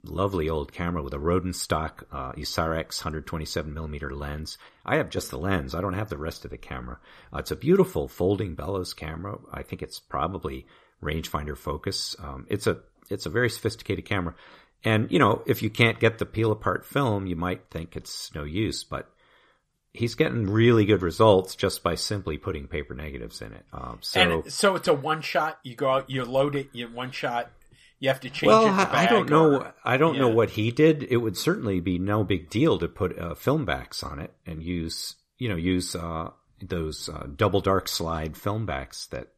lovely old camera with a rodenstock uh X 127 millimeter lens i have just the lens i don't have the rest of the camera uh, it's a beautiful folding bellows camera i think it's probably rangefinder focus um, it's a it's a very sophisticated camera and you know if you can't get the peel apart film you might think it's no use but He's getting really good results just by simply putting paper negatives in it. Um, so, and so it's a one shot. You go out, you load it, you one shot, you have to change well, it. To I don't know. Or, I don't yeah. know what he did. It would certainly be no big deal to put uh, film backs on it and use, you know, use uh, those uh, double dark slide film backs that